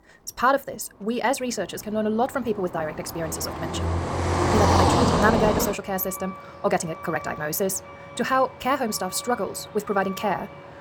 As part of this, we as researchers can learn a lot from people with direct experiences of dementia, be that how they try to navigate the social care system. Or getting a correct diagnosis, to how care home staff struggles with providing care